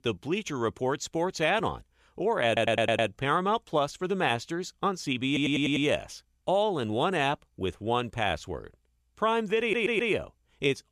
the Bleacher Report sports add-on or add Paramount Plus for the Masters on CBS. All in one app with one password. Prime Video. It's